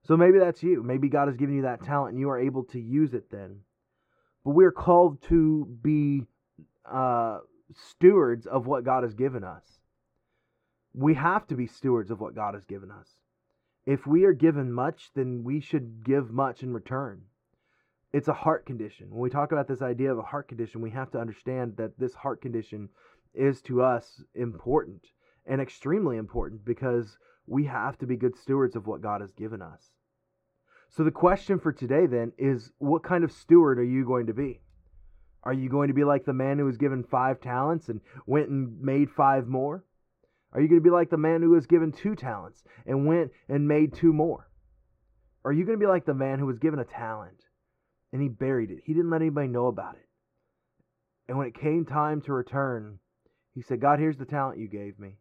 So maybe that's you. Maybe God has given you that talent and you are able to use it then. But we are called to be uh, stewards of what God has given us. We have to be stewards of what God has given us. If we are given much, then we should give much in return. It's a heart condition. When we talk about this idea of a heart condition, we have to understand that this heart condition is to us important and extremely important because we have to be good stewards of what God has given us. So the question for today then is, what kind of steward are you going to be? Are you going to be like the man who was given five talents and went and made five more? Are you going to be like the man who was given two talents and went and made two more? Are you going to be like the man who was given a talent? And he buried it. He didn't let anybody know about it. And when it came time to return, he said, God, here's the talent you gave me.